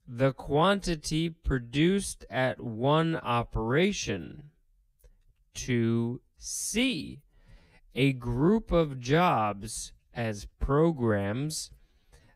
the quantity produced at one operation. To c, a group of jobs as programs.